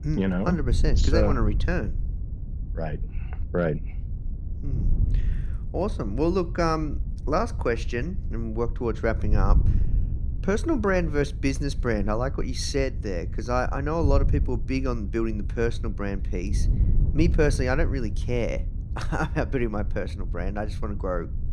mm, you know 100% because so, they want to return right right hmm awesome Well, look um Last question and we'll work towards wrapping up. Personal brand versus business brand. I like what you said there because I, I know a lot of people are big on building the personal brand piece. Me personally, I don't really care about building my personal brand. I just want to grow